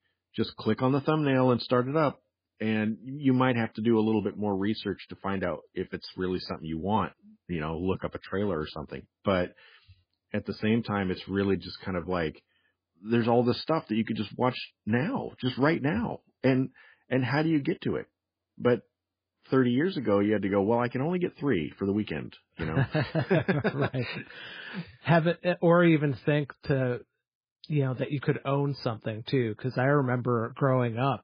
just click on the thumbnail and start it up. And you might have to do a little bit more research to find out if it's really something you want, you know, look up a trailer or something. But at the same time, it's really just kind of like there's all this stuff that you could just watch now, just right now. And and how do you get to it? But 30 years ago you had to go, well, I can only get three for the weekend, you know? Right. Have it or even think to you know, that you could own something too. Cause I remember growing up,